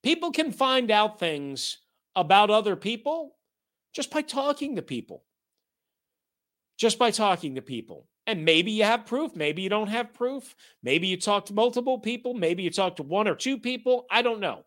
People can find out things about other people just by talking to people. Just by talking to people. And maybe you have proof. Maybe you don't have proof. Maybe you talk to multiple people. Maybe you talk to one or two people. I don't know.